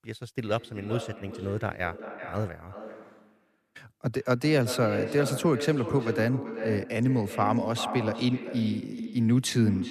bliver så stillet op som en modsætning til noget, der er meget værre. Og, det, og det, er altså, det er altså to eksempler på, hvordan øh, Animal Farm også spiller ind i, i nutiden